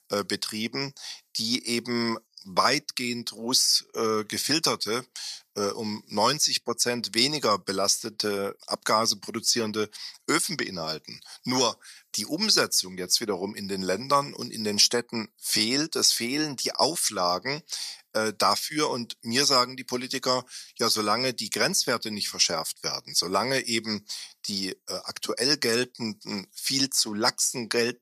Betrieben, die eben weitgehend russ äh, gefilterte äh, um 90 Prozent weniger belastete Abgase produzierende Öfen beinhalten. Nur die Umsetzung jetzt wiederum in den Ländern und in den Städten fehlt. Es fehlen die Auflagen äh, dafür. Und mir sagen die Politiker, ja, solange die Grenzwerte nicht verschärft werden, solange eben die äh, aktuell geltenden viel zu laxen